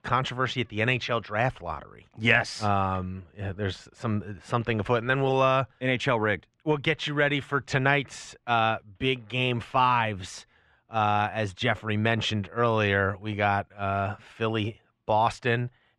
controversy at the NHL draft lottery. Yes. Um, yeah, there's some something afoot, and then we'll uh, NHL rigged. We'll get you ready for tonight's uh, big game fives. Uh, as Jeffrey mentioned earlier, we got uh, Philly, Boston